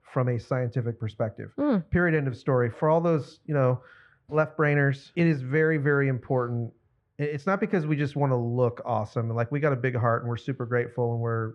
from a scientific perspective. Mm. Period end of story for all those, you know, left brainers. It is very very important. It's not because we just want to look awesome like we got a big heart and we're super grateful and we're